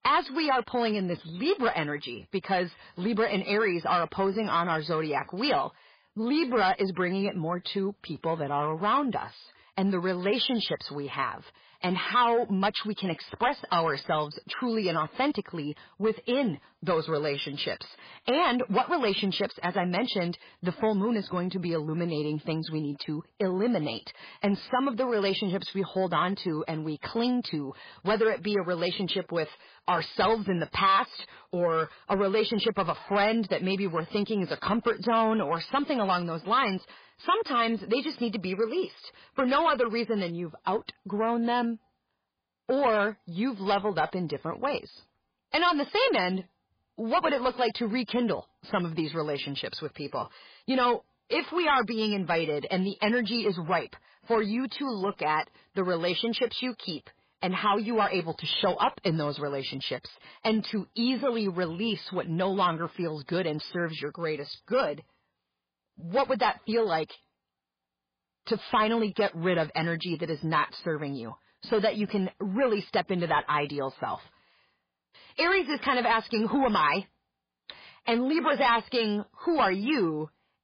As we are pulling in this Libra energy, because Libra and Aries are opposing on our zodiac wheel, Libra is bringing it more to people that are around us. And the relationships we have, and how much we can express ourselves truly and authentically within those relationships. And what relationships, as I mentioned, the full moon is going to be illuminating things we need to eliminate. And some of the relationships we hold on to and we cling to, whether it be a relationship with ourselves in the past, or a relationship of a friend that maybe we're thinking is a comfort zone, or something along those lines. Sometimes they just need to be released for no other reason than you've outgrown them or you've leveled up in different ways. And on the same end, what would it look like to rekindle some of these relationships with people? You know, if we are being invited and the energy is ripe for you to look at the relationships you keep and how you are able to show up in those relationships and to easily release what no longer feels good and serves your greatest good. What would that feel like to finally get rid of energy that is not serving you so that you can really step into that ideal self? Aries is kind of asking, Who am I? And Libra is asking, Who are you?